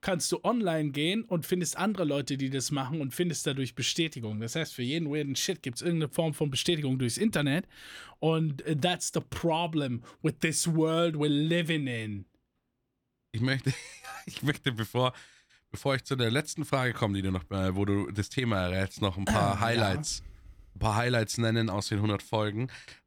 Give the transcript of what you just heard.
kannst du online gehen und findest andere Leute, die das machen und findest dadurch Bestätigung. Das heißt, für jeden weirden Shit gibt es irgendeine Form von Bestätigung durchs Internet. Und that's the problem with this world we're living in. Ich möchte, ich möchte, bevor, bevor ich zu der letzten Frage komme, die du noch, wo du das Thema errätst, noch ein paar ah, Highlights. Ja. Ein paar Highlights nennen aus den 100 Folgen.